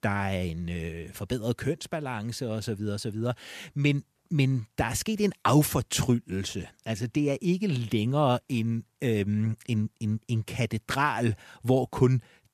der er en øh, forbedret kønsbalance osv. osv. Men, men der er sket en affortryllelse. Altså, det er ikke længere en, øhm, en, en, en katedral, hvor kun